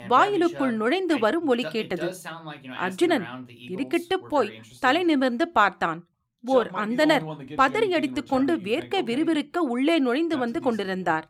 வாயிலுக்குள் நுழைந்து வரும் ஒலி கேட்டது அர்ஜுனன் திடுக்கிட்டு போய் தலை நிமிர்ந்து பார்த்தான் ஓர் அந்தனர் பதறியடித்துக் கொண்டு வேர்க்க விறுவிறுக்க உள்ளே நுழைந்து வந்து கொண்டிருந்தார்